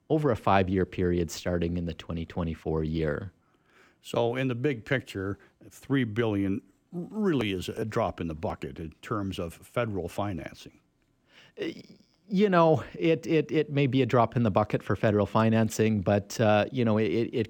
over a five-year period, starting in the twenty twenty-four year. So in the big picture, $3 billion really is a drop in the bucket in terms of federal financing. You know, it, it, it may be a drop in the bucket for federal financing, but, uh, you know, it, it